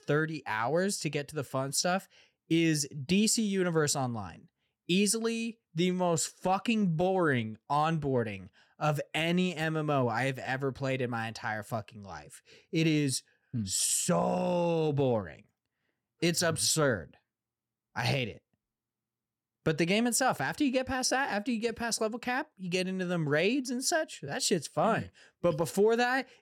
30 hours to get to the fun stuff, is DC Universe Online. Easily the most fucking boring onboarding of any MMO I have ever played in my entire fucking life. It is so boring. It's absurd. I hate it. But the game itself, after you get past that, after you get past level cap, you get into them raids and such. That shit's fine. Mm. But before that,